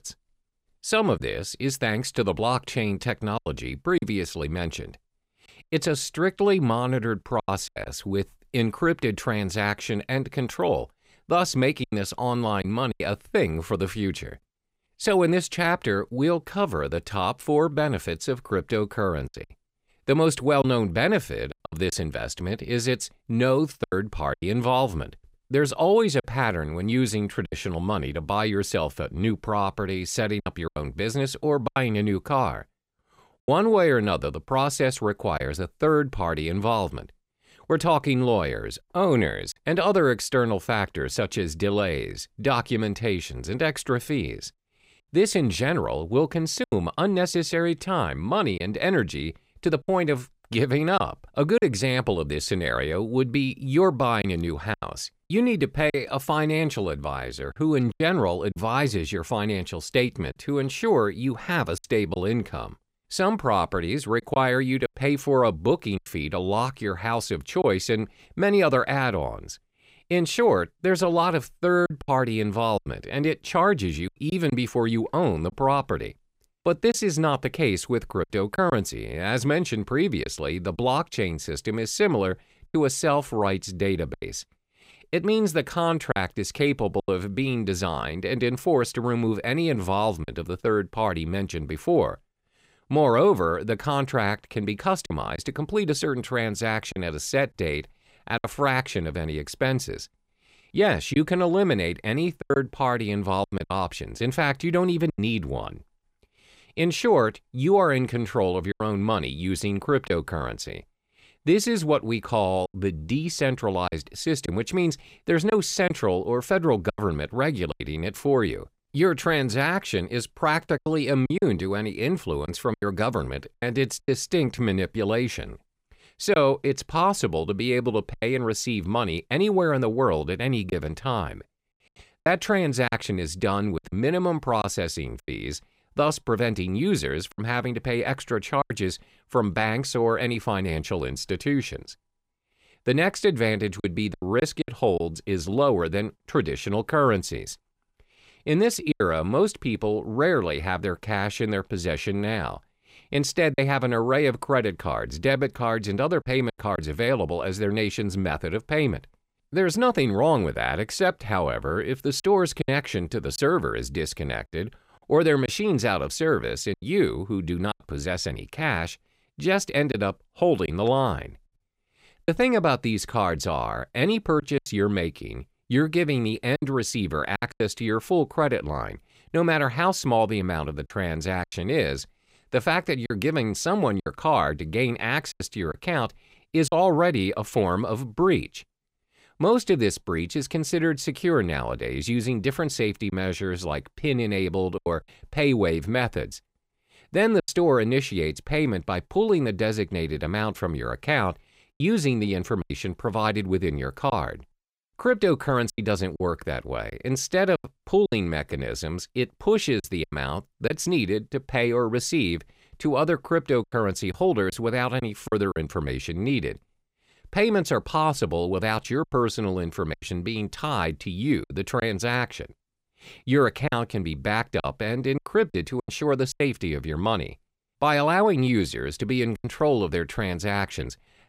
Some of this is thanks to the blockchain technology previously mentioned. It's a strictly monitored process with encrypted transaction and control, thus, making this online money a thing for the future. So, in this chapter, we'll cover the top four benefits of cryptocurrency. The most well known benefit of this investment is its no third party involvement. There's always a pattern when using traditional money to buy yourself a new property, setting up your own business, or buying a new car. One way or another, the process requires a third party involvement. We're talking lawyers, owners, and other external factors such as delays, documentations, and extra fees. This in general will consume unnecessary time, money, and energy to the point of giving up. A good example of this scenario would be you're buying a new house. You need to pay a financial advisor who, in general, advises your financial statement to ensure you have a stable income. Some properties require you to pay for a booking fee to lock your house of choice and many other add ons. In short, there's a lot of third-party involvement and it charges you even before you own the property. But this is not the case with cryptocurrency. As mentioned previously, the blockchain system is similar to a self-rights database. It means the contract is capable of being designed and enforced to remove any involvement of the third party mentioned before. Moreover, the contract can be customized to complete a certain transaction at a set date. At a fraction of any expenses. Yes, you can eliminate any third party involvement options. In fact, you don't even need one. In short, you are in control of your own money using cryptocurrency. This is what we call the decentralized system, which means there's no central or federal government regulating it for you. Your transaction is practically immune to any influence from your government and its distinct manipulation. So, it's possible to be able to pay and receive money anywhere in the world at any given time. That transaction is done with minimum processing fees, thus preventing users from having to pay extra charges from banks or any financial institutions. The next advantage would be the risk it holds is lower than traditional currencies. In this era, most people rarely have their cash in their possession now. Instead, they have an array of credit cards, debit cards, and other payment cards available as their nation's method of payment. There is nothing wrong with that, except, however, if the store's connection to the server is disconnected, or their machine's out of service, and you, who do not possess any cash, just ended up holding the line. The thing about these cards are, any purchase you're making, you're giving the end receiver access to your full credit line, no matter how small the amount of the transaction is, the fact that you're giving someone your card to gain access to your account is already a form of breach. Most of this breach is considered secure nowadays using different safety measures like PIN enabled or PayWave methods. Then the store initiates payment by pulling the designated amount from your account using the information provided within your card. Cryptocurrency doesn't work that way. Instead of pooling mechanisms, it pushes the amount that's needed to pay or receive to other cryptocurrency holders without any further information needed. Payments are possible without your personal information being tied to you, the transaction. Your account can be backed up and encrypted to ensure the safety of your money. By allowing users to be in control of their transactions,